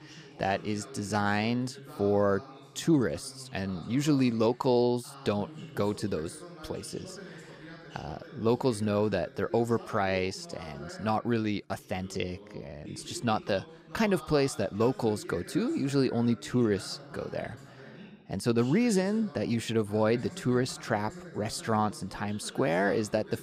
that is designed for tourists and usually locals don't go to those places uh, locals know that they're overpriced and not really authentic and it's just not the kind of place that locals go to usually only tourists go there and so, the reason that you should avoid the tourist trap restaurants in Times Square is that the